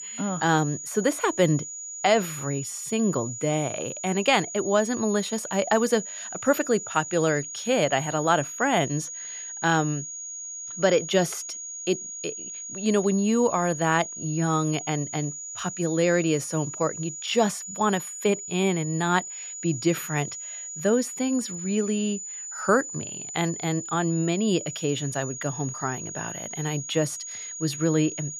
So this happened every single day. And again, it wasn't malicious. I I was a a perfectly popular kid. I had a lot of friends. Um, But it just it, it, you know, when you are that young and and Popularity is so important. You just want to fit in and not be different. Those things really hurt me. And, and on many occasions I would go home crying about it. And I just was really